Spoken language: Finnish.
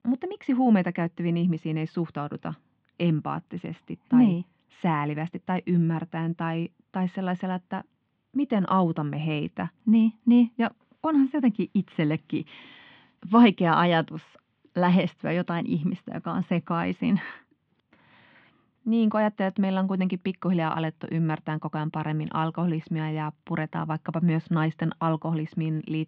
Mutta miksi huumeita käyttäviin ihmisiin ei suhtauduta empaattisesti tai niin. säälivästi tai ymmärtäen tai, tai sellaisella, että miten autamme heitä? Niin, niin, ja onhan se jotenkin itsellekin vaikea ajatus lähestyä jotain ihmistä, joka on sekaisin. Niin kun että meillä on kuitenkin pikkuhiljaa alettu ymmärtää koko ajan paremmin alkoholismia ja puretaan vaikkapa myös naisten alkoholismiin